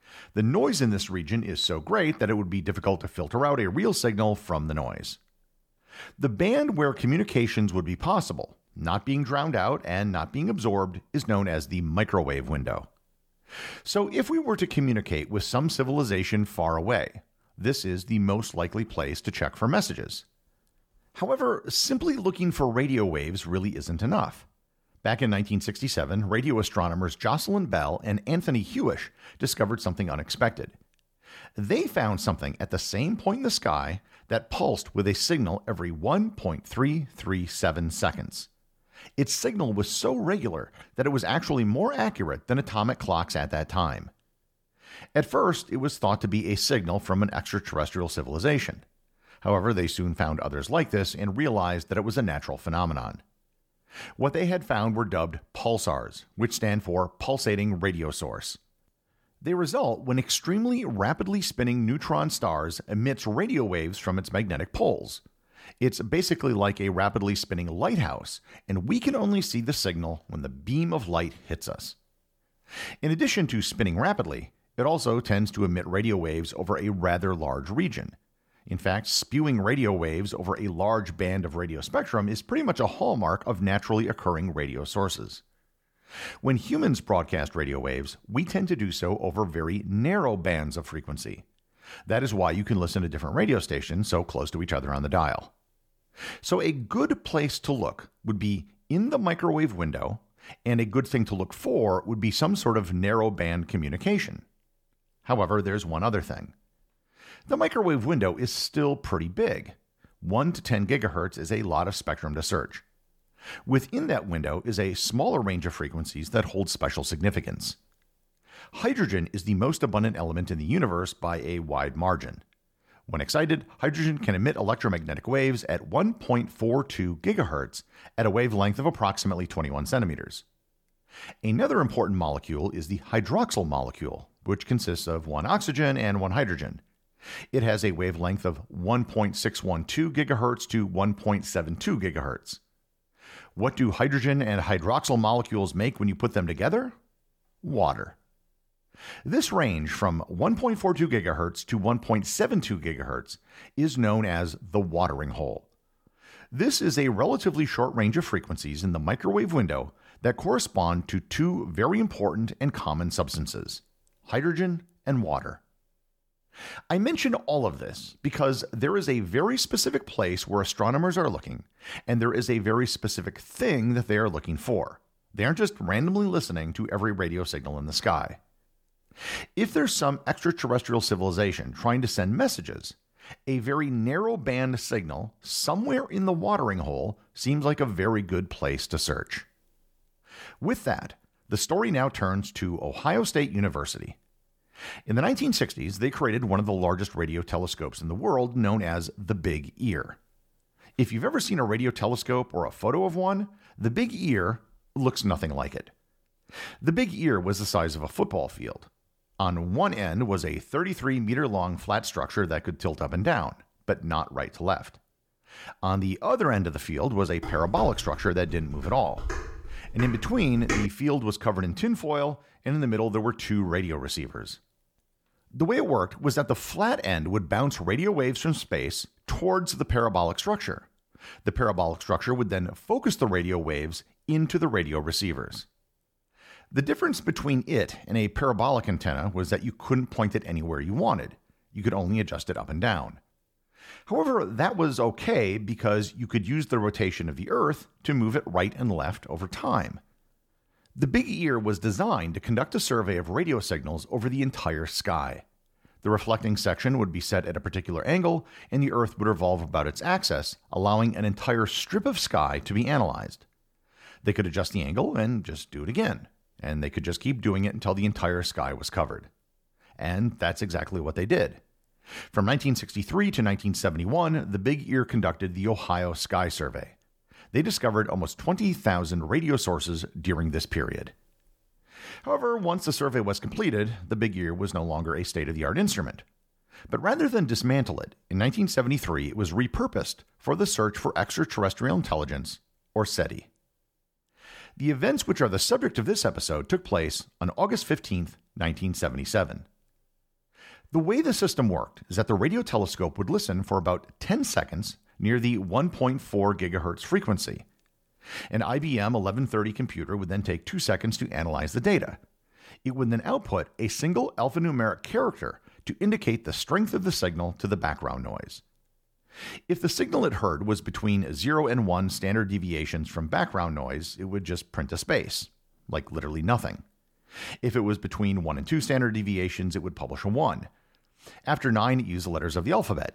The noise in this region is so great that it would be difficult to filter out a real signal from the noise. The band where communications would be possible. Not being drowned out and not being absorbed is known as the microwave window. So, if we were to communicate with some civilization far away, this is the most likely place to check for messages. However, simply looking for radio waves really isn't enough. Back in 1967, radio astronomers Jocelyn Bell and Anthony Hewish discovered something unexpected. They found something at the same point in the sky that pulsed with a signal every 1.337 seconds. Its signal was so regular that it was actually more accurate than atomic clocks at that time. At first, it was thought to be a signal from an extraterrestrial civilization. However, they soon found others like this and realized that it was a natural phenomenon. What they had found were dubbed pulsars, which stand for pulsating radio source. They result when extremely rapidly spinning neutron stars emit radio waves from its magnetic poles. It's basically like a rapidly spinning lighthouse, and we can only see the signal when the beam of light hits us. In addition to spinning rapidly, it also tends to emit radio waves over a rather large region. In fact, spewing radio waves over a large band of radio spectrum is pretty much a hallmark of naturally occurring radio sources. When humans broadcast radio waves, we tend to do so over very narrow bands of frequency. That is why you can listen to different radio stations so close to each other on the dial. So, a good place to look would be in the microwave window, and a good thing to look for would be some sort of narrow band communication. However, there's one other thing. The microwave window is still pretty big. 1 to 10 gigahertz is a lot of spectrum to search. Within that window is a smaller range of frequencies that hold special significance. Hydrogen is the most abundant element in the universe by a wide margin. When excited, hydrogen can emit electromagnetic waves at 1.42 gigahertz at a wavelength of approximately 21 centimeters. Another important molecule is the hydroxyl molecule, which consists of one oxygen and one hydrogen. It has a wavelength of 1.612 gigahertz to 1.72 gigahertz. What do hydrogen and hydroxyl molecules make when you put them together? Water. This range from 1.42 GHz to 1.72 GHz is known as the watering hole. This is a relatively short range of frequencies in the microwave window that correspond to two very important and common substances hydrogen and water. I mention all of this because there is a very specific place where astronomers are looking, and there is a very specific thing that they are looking for. They aren't just randomly listening to every radio signal in the sky. If there's some extraterrestrial civilization trying to send messages, a very narrow band signal somewhere in the watering hole seems like a very good place to search. With that, the story now turns to Ohio State University. In the 1960s, they created one of the largest radio telescopes in the world, known as the Big Ear. If you've ever seen a radio telescope or a photo of one, the Big Ear looks nothing like it. The Big Ear was the size of a football field. On one end was a 33 meter long flat structure that could tilt up and down, but not right to left. On the other end of the field was a parabolic structure that didn't move at all. And in between, the field was covered in tinfoil, and in the middle, there were two radio receivers. The way it worked was that the flat end would bounce radio waves from space towards the parabolic structure. The parabolic structure would then focus the radio waves into the radio receivers. The difference between it and a parabolic antenna was that you couldn't point it anywhere you wanted. You could only adjust it up and down. However, that was okay because you could use the rotation of the Earth to move it right and left over time. The Big Ear was designed to conduct a survey of radio signals over the entire sky. The reflecting section would be set at a particular angle, and the Earth would revolve about its axis, allowing an entire strip of sky to be analyzed. They could adjust the angle and just do it again. And they could just keep doing it until the entire sky was covered. And that's exactly what they did. From 1963 to 1971, the Big Ear conducted the Ohio Sky Survey. They discovered almost 20,000 radio sources during this period. However, once the survey was completed, the Big Ear was no longer a state of the art instrument. But rather than dismantle it, in 1973 it was repurposed for the Search for Extraterrestrial Intelligence, or SETI. The events which are the subject of this episode took place on August 15th, 1977. The way the system worked is that the radio telescope would listen for about 10 seconds near the 1.4 gigahertz frequency. An IBM eleven thirty computer would then take two seconds to analyze the data. It would then output a single alphanumeric character to indicate the strength of the signal to the background noise. If the signal it heard was between 0 and 1 standard deviations from background noise, it would just print a space, like literally nothing. If it was between 1 and 2 standard deviations, it would publish a 1. After 9, it used the letters of the